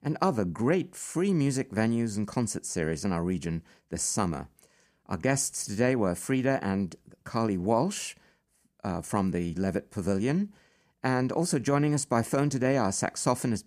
and other great free music venues and concert series in our region this summer our guests today were frida and carly walsh uh, from the levitt pavilion and also joining us by phone today are saxophonist